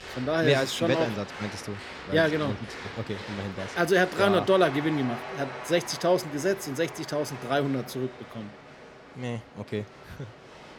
Von daher Mehr ist als es auch- meintest du? Weil ja, genau. Ich, okay, immerhin das. Also, er hat 300 ah. Dollar Gewinn gemacht. Er hat 60.000 gesetzt und 60.300 zurückbekommen. Nee, okay.